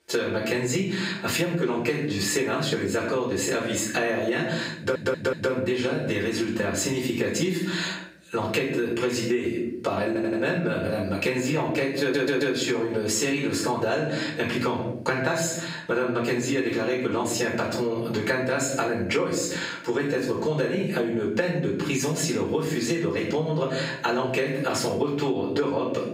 McKenzie affirme que l'enquête du Sénat sur les accords de services aériens donne déjà des résultats significatifs. L'enquête présidée par elle-même, madame McKenzie, enquête sur une série de scandales impliquant Kantas, Madame McKenzie a déclaré que l'ancien patron de Kantas, Alan Joyce, pourrait être condamné à une peine de prison s'il refusait de répondre à l'enquête à son retour d'Europe